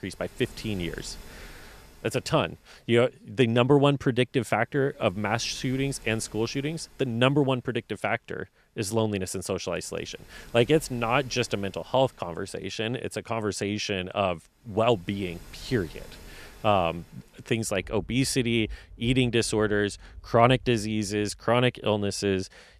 by 15 years. That's a ton. You, know, the number one predictive factor of mass shootings and school shootings, the number one predictive factor is loneliness and social isolation. Like it's not just a mental health conversation; it's a conversation of well-being. Period. Um, things like obesity, eating disorders, chronic diseases, chronic illnesses,